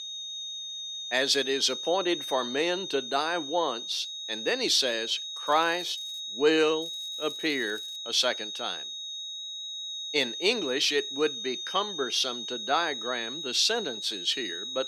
as it is appointed for men to die once, and then he says, Christ will appear a second time. In English, it would be cumbersome to diagram the sentences here,